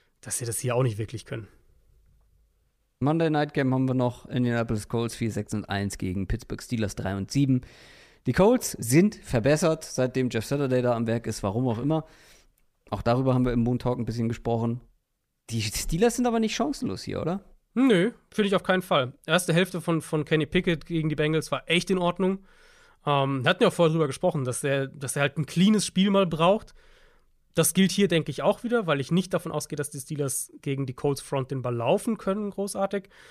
dass sie das hier auch nicht wirklich können. Monday Night Game haben wir noch, Indianapolis Colts 4, 6 und 1 gegen Pittsburgh Steelers 3 und 7. Die Colts sind verbessert, seitdem Jeff Saturday da am Werk ist, warum auch immer. Auch darüber haben wir im Moontalk ein bisschen gesprochen. Die Steelers sind aber nicht chancenlos hier, oder? Nö, finde ich auf keinen Fall. Erste Hälfte von, von Kenny Pickett gegen die Bengals war echt in Ordnung. Ähm, hatten wir hatten ja vorher drüber gesprochen, dass er, dass er halt ein cleanes Spiel mal braucht. Das gilt hier, denke ich, auch wieder, weil ich nicht davon ausgehe, dass die Steelers gegen die Colts Front den Ball laufen können, großartig.